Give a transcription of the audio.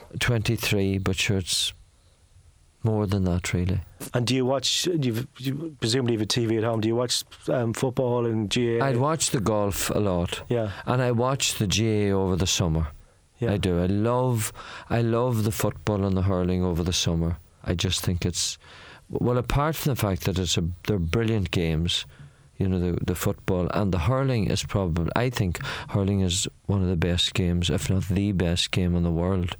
but sure it's more than that really. And do you watch you've, you presumably have a TV at home? Do you watch um football and GA? I'd watch the golf a lot. Yeah. And I watch the GA over the summer. Yeah. I do. I love I love the football and the hurling over the summer. I just think it's well, apart from the fact that it's a, they're brilliant games, you know the the football and the hurling is probably I think hurling is one of the best games, if not the best game in the world.